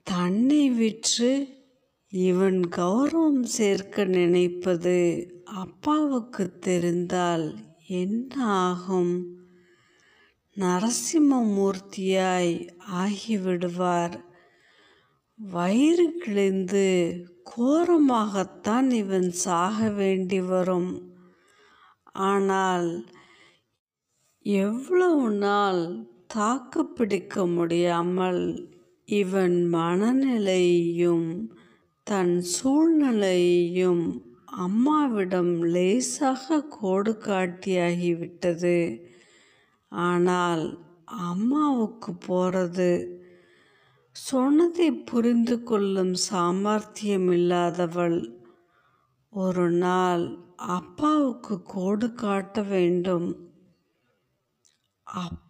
தன்னை விற்று இவன் கௌரவம் சேர்க்க நினைப்பது அப்பாவுக்கு தெரிந்தால் என்ன ஆகும் நரசிம்மூர்த்தியாய் ஆகிவிடுவார் வயிறு கிழிந்து கோரமாகத்தான் இவன் சாக வேண்டி வரும் ஆனால் எவ்வளவு நாள் தாக்குப்பிடிக்க முடியாமல் இவன் மனநிலையையும் தன் சூழ்நிலையையும் அம்மாவிடம் லேசாக கோடு காட்டியாகிவிட்டது ஆனால் அம்மாவுக்கு போறது சொன்னதை புரிந்து கொள்ளும் ஒரு ஒருநாள் அப்பாவுக்கு கோடு காட்ட வேண்டும்